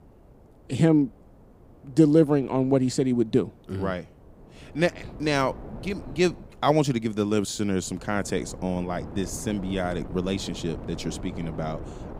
him delivering on what he said he would do mm-hmm. right now, now, give give I want you to give the listeners some context on like this symbiotic relationship that you're speaking about,